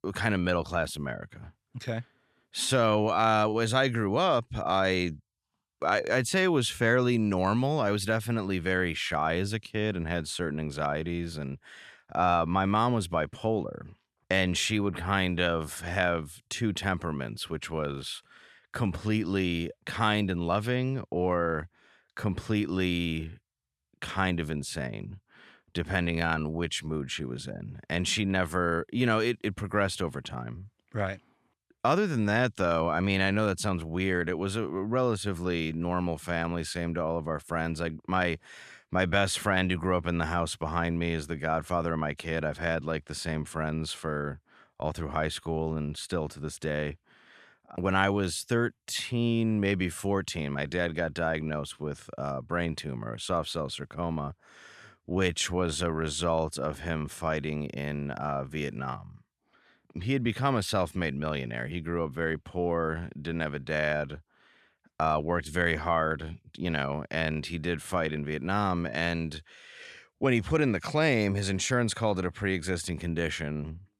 kind of middle class America. Okay. So uh, as I grew up, I, I I'd say it was fairly normal. I was definitely very shy as a kid and had certain anxieties, and uh, my mom was bipolar, and she would kind of have two temperaments, which was completely kind and loving or completely kind of insane depending on which mood she was in and she never you know it, it progressed over time right other than that though i mean i know that sounds weird it was a relatively normal family same to all of our friends I, my my best friend who grew up in the house behind me is the godfather of my kid i've had like the same friends for all through high school and still to this day when i was 13 maybe 14 my dad got diagnosed with a brain tumor soft cell sarcoma which was a result of him fighting in uh, vietnam he had become a self-made millionaire he grew up very poor didn't have a dad uh, worked very hard you know and he did fight in vietnam and when he put in the claim his insurance called it a pre-existing condition